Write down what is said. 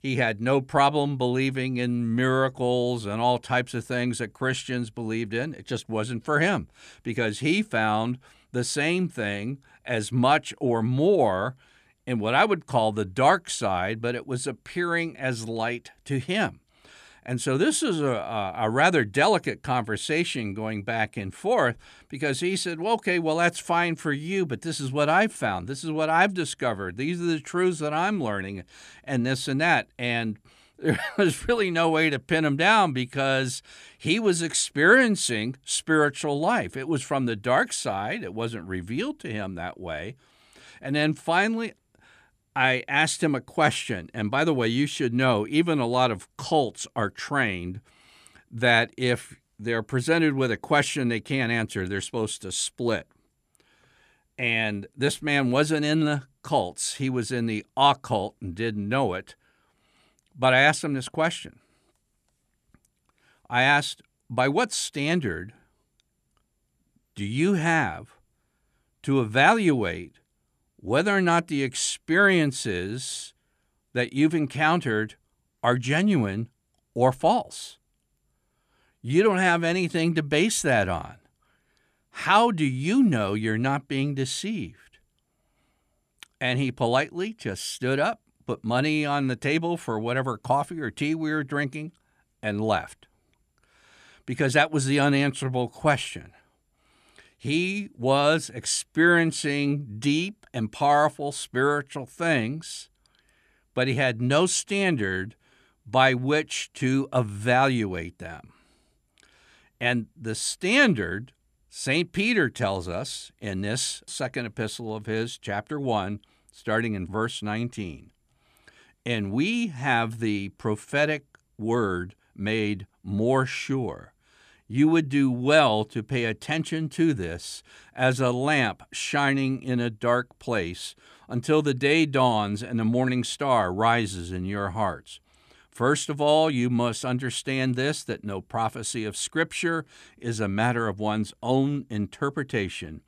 He had no problem believing in miracles and all types of things that Christians believed in. It just wasn't for him because he found the same thing as much or more in what I would call the dark side, but it was appearing as light to him. And so this is a, a rather delicate conversation going back and forth because he said, well, Okay, well that's fine for you, but this is what I've found, this is what I've discovered, these are the truths that I'm learning and this and that. And there was really no way to pin him down because he was experiencing spiritual life. It was from the dark side, it wasn't revealed to him that way. And then finally I asked him a question. And by the way, you should know, even a lot of cults are trained that if they're presented with a question they can't answer, they're supposed to split. And this man wasn't in the cults, he was in the occult and didn't know it. But I asked him this question I asked, By what standard do you have to evaluate? Whether or not the experiences that you've encountered are genuine or false. You don't have anything to base that on. How do you know you're not being deceived? And he politely just stood up, put money on the table for whatever coffee or tea we were drinking, and left. Because that was the unanswerable question. He was experiencing deep and powerful spiritual things, but he had no standard by which to evaluate them. And the standard, St. Peter tells us in this second epistle of his, chapter 1, starting in verse 19. And we have the prophetic word made more sure. You would do well to pay attention to this as a lamp shining in a dark place until the day dawns and the morning star rises in your hearts. First of all, you must understand this that no prophecy of Scripture is a matter of one's own interpretation,